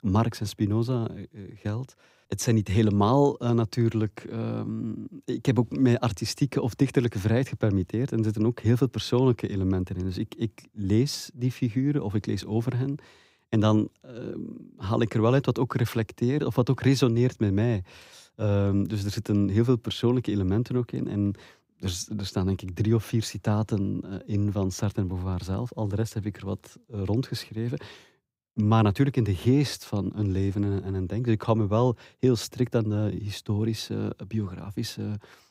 uh, Marx en Spinoza geldt. Het zijn niet helemaal uh, natuurlijk. Uh, ik heb ook mijn artistieke of dichterlijke vrijheid gepermitteerd. En er zitten ook heel veel persoonlijke elementen in. Dus ik, ik lees die figuren of ik lees over hen. En dan uh, haal ik er wel uit, wat ook reflecteert of wat ook resoneert met mij. Uh, dus er zitten heel veel persoonlijke elementen ook in. En er staan, denk ik, drie of vier citaten in van Sartre en Beauvoir zelf. Al de rest heb ik er wat rondgeschreven. Maar natuurlijk in de geest van hun leven en hun denken. Dus ik hou me wel heel strikt aan de historische, biografische,